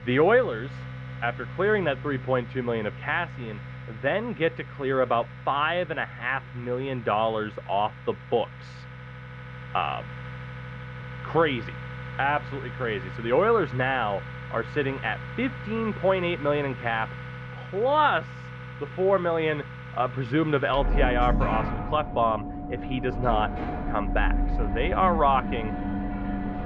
The Oilers, after clearing that 3.2 million of Cassian, then get to clear about five and a half million dollars off the books. Um crazy. Absolutely crazy. So the Oilers now are sitting at 15.8 million in cap plus. The 4 million uh, presumed of LTIR for Oscar Klefbaum if he does not come back. So they are rocking